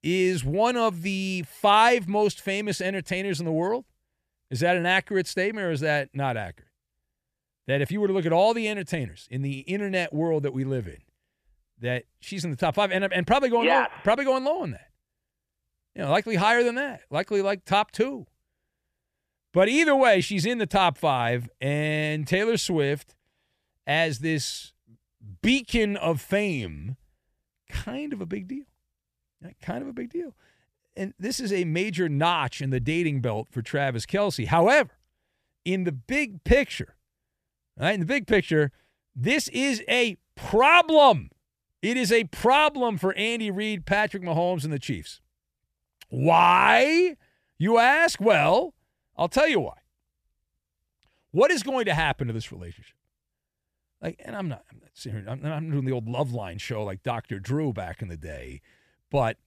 is one of the five most famous entertainers in the world? Is that an accurate statement or is that not accurate? That if you were to look at all the entertainers in the internet world that we live in, that she's in the top five and, and probably going yeah. low, probably going low on that. You know, likely higher than that, likely like top two. But either way, she's in the top five. And Taylor Swift as this beacon of fame, kind of a big deal. Kind of a big deal. And this is a major notch in the dating belt for Travis Kelsey. However, in the big picture, right? In the big picture, this is a problem. It is a problem for Andy Reid, Patrick Mahomes, and the Chiefs. Why, you ask? Well, I'll tell you why. What is going to happen to this relationship? Like, and I'm not, I'm not, serious. I'm, I'm doing the old love line show like Dr. Drew back in the day, but